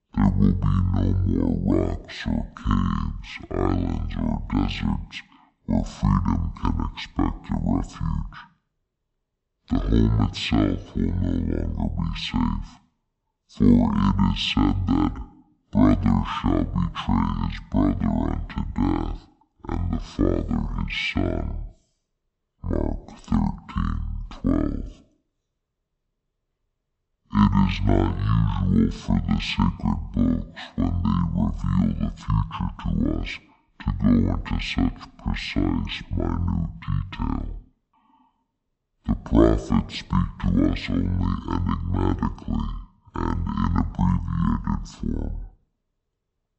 there will be no more rocks or caves islands or deserts where freedom can expect a refuge the home itself will no longer be safe for it is said that brother shall betray his brother unto death and the father his son mark 13:12 it is not usual for the sacred books when they reveal the future to us to go into such precise minute detail the prophets speak to us only enigmatically and in abbreviated form